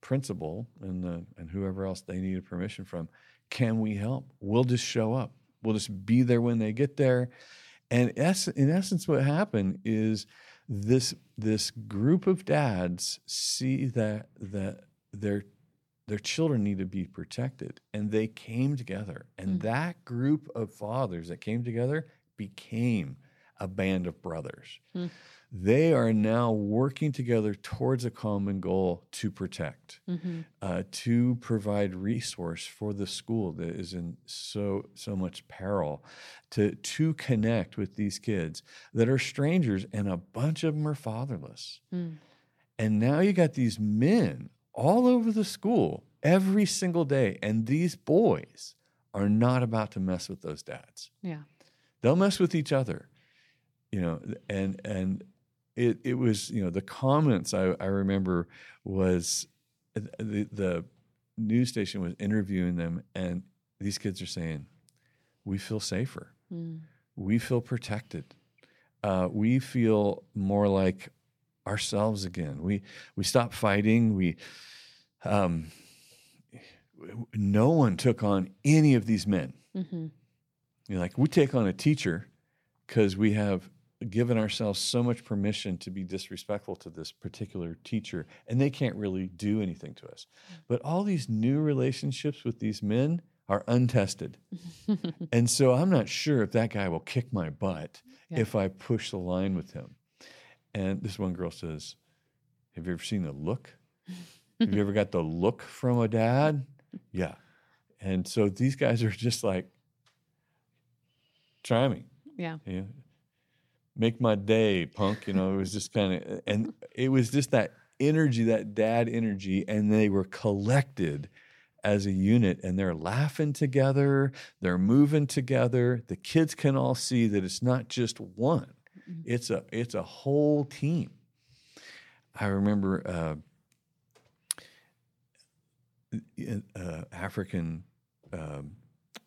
principal and the and whoever else they needed permission from, can we help? We'll just show up. We'll just be there when they get there. And ess- in essence, what happened is this, this group of dads see that, that their, their children need to be protected, and they came together. And mm-hmm. that group of fathers that came together became a band of brothers. Mm. They are now working together towards a common goal to protect, mm-hmm. uh, to provide resource for the school that is in so, so much peril, to, to connect with these kids that are strangers and a bunch of them are fatherless. Mm. And now you got these men all over the school every single day, and these boys are not about to mess with those dads. Yeah. They'll mess with each other. You know, and and it it was you know the comments I, I remember was the the news station was interviewing them and these kids are saying we feel safer, mm. we feel protected, uh we feel more like ourselves again. We we stop fighting. We um. No one took on any of these men. Mm-hmm. You're like we take on a teacher because we have. Given ourselves so much permission to be disrespectful to this particular teacher, and they can't really do anything to us. But all these new relationships with these men are untested, and so I'm not sure if that guy will kick my butt yeah. if I push the line with him. And this one girl says, Have you ever seen the look? Have you ever got the look from a dad? Yeah, and so these guys are just like chiming, yeah. yeah. Make my day punk you know it was just kind of and it was just that energy that dad energy and they were collected as a unit and they're laughing together they're moving together the kids can all see that it's not just one it's a it's a whole team. I remember a uh, uh, African